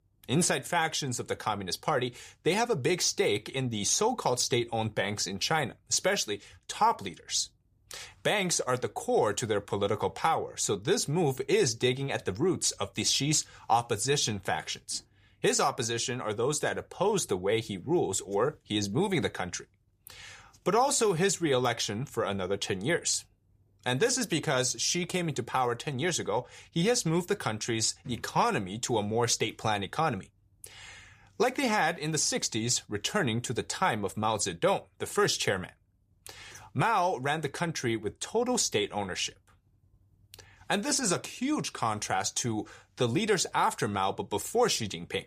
Inside factions of the Communist Party, they have a big stake in the so-called state-owned banks in China, especially top leaders. Banks are the core to their political power, so this move is digging at the roots of the Xi's opposition factions. His opposition are those that oppose the way he rules or he is moving the country. But also his re-election for another 10 years. And this is because Xi came into power 10 years ago, he has moved the country's economy to a more state-planned economy. Like they had in the 60s, returning to the time of Mao Zedong, the first chairman. Mao ran the country with total state ownership. And this is a huge contrast to the leaders after Mao, but before Xi